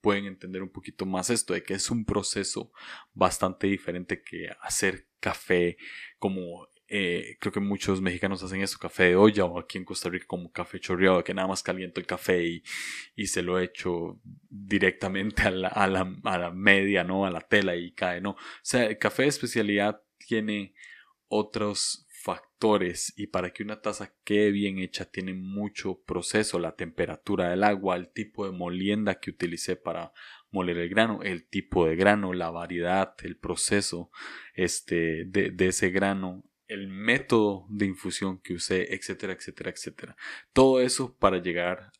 pueden entender un poquito más esto, de que es un proceso bastante diferente que hacer café como, eh, creo que muchos mexicanos hacen eso, café de olla o aquí en Costa Rica como café chorreado, que nada más caliento el café y, y se lo echo directamente a la, a, la, a la media, ¿no? A la tela y cae, ¿no? O sea, el café de especialidad tiene otros factores y para que una taza quede bien hecha tiene mucho proceso la temperatura del agua el tipo de molienda que utilicé para moler el grano el tipo de grano la variedad el proceso este de, de ese grano el método de infusión que usé etcétera etcétera etcétera todo eso para llegar